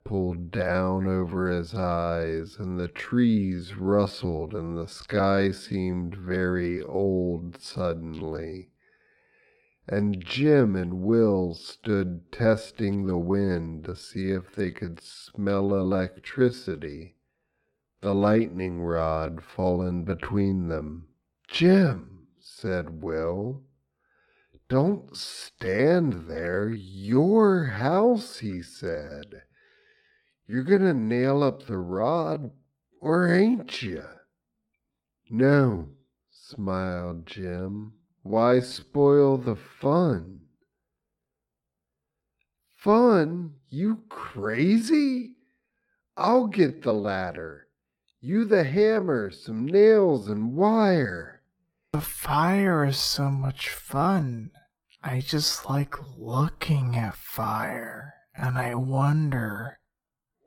pulled down over his eyes, and the trees rustled and the sky seemed very old suddenly. And Jim and Will stood testing the wind to see if they could smell electricity, the lightning rod fallen between them. Jim, said Will, don't stand there. Your house, he said. You're going to nail up the rod, or ain't you? No, smiled Jim. Why spoil the fun? Fun? You crazy? I'll get the ladder. You, the hammer, some nails, and wire. The fire is so much fun. I just like looking at fire, and I wonder.